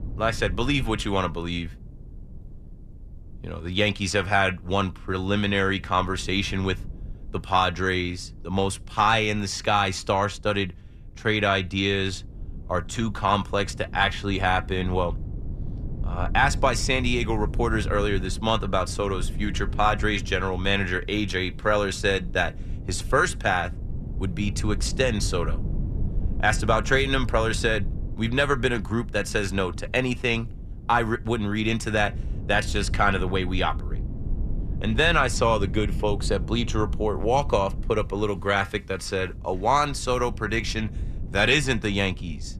like I said, believe what you want to believe. You know, the Yankees have had one preliminary conversation with the Padres. The most pie in the sky, star studded trade ideas are too complex to actually happen. Well, uh, asked by San Diego reporters earlier this month about Soto's future, Padres general manager AJ Preller said that. His first path would be to extend Soto. Asked about trading him, Preller said, We've never been a group that says no to anything. I re- wouldn't read into that. That's just kind of the way we operate. And then I saw the good folks at Bleacher Report Walk Off put up a little graphic that said, A Juan Soto prediction that isn't the Yankees.